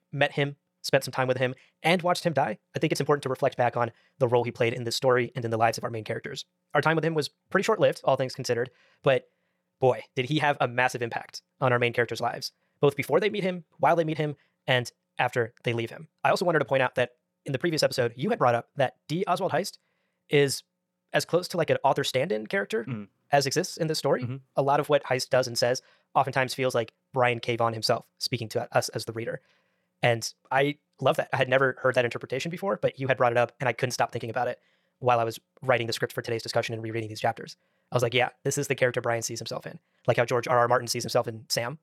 met him, spent some time with him, and watched him die, I think it's important to reflect back on the role he played in this story and in the lives of our main characters. Our time with him was pretty short lived, all things considered, but boy, did he have a massive impact. On our main characters' lives, both before they meet him, while they meet him, and after they leave him. I also wanted to point out that in the previous episode, you had brought up that D. Oswald Heist is as close to like an author stand in character mm-hmm. as exists in this story. Mm-hmm. A lot of what Heist does and says oftentimes feels like Brian K. Vaughn himself speaking to us as the reader. And I. Love that. I had never heard that interpretation before, but you had brought it up, and I couldn't stop thinking about it while I was writing the script for today's discussion and rereading these chapters. I was like, yeah, this is the character Brian sees himself in, like how George R.R. R. Martin sees himself in Sam.